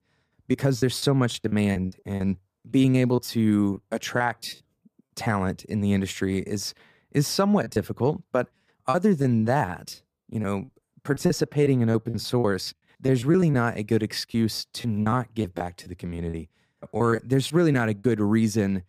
because there's so much demand and being able to attract Talent in the industry is is somewhat difficult, but other than that, you know, participating in open source, there's really not a good excuse to not give back to the community, or there's really not a good reason